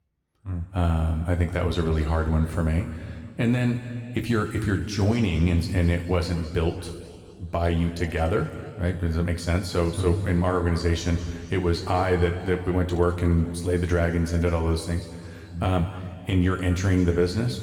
Mm. Um, I think that was a really hard one for me. And then if you're if you're joining and, and it wasn't built by you together, right? Does that make sense? So so mm-hmm. in our organization, it was I that that we went to work and slayed the dragons and did all those things. Mm-hmm. Um, and you're entering the business.